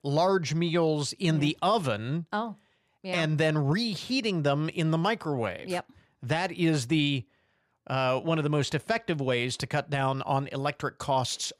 large meals in the oven, oh, yeah. and then reheating them in the microwave. Yep, that is the uh, one of the most effective ways to cut down on electric costs